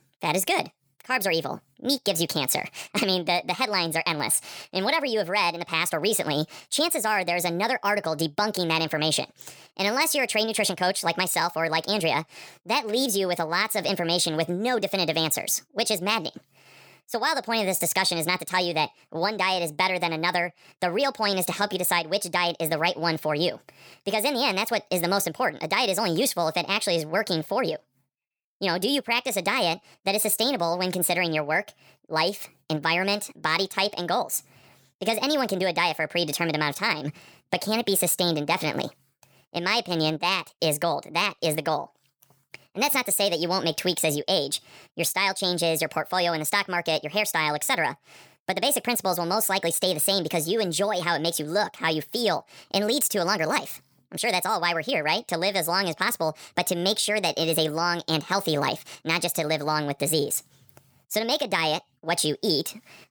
Fat is good. Carbs are evil. Meat gives you cancer. I mean, the, the headlines are endless. And whatever you have read in the past or recently, chances are there is another article debunking that information. And unless you're a trained nutrition coach like myself or like Andrea, that leaves you with a lots of information with no definitive answers, which is maddening. So while the point of this discussion is not to tell you that, One diet is better than another. The real point is to help you decide which diet is the right one for you. Because in the end, that's what is the most important. A diet is only useful if it actually is working for you. You know, do you practice a diet that is sustainable when considering your work, life, environment, body type, and goals? Because anyone can do a diet for a predetermined amount of time, but can it be sustained indefinitely? In my opinion that is gold that is the goal. And that's not to say that you won't make tweaks as you age. Your style changes, your portfolio in the stock market, your hairstyle, etc. But the basic principles will most likely stay the same because you enjoy how it makes you look, how you feel and leads to a longer life. I'm sure that's all why we're here, right? To live as long as possible, but to make sure that it is a long and healthy life, not just to live long with disease. So, to make a diet, what you eat,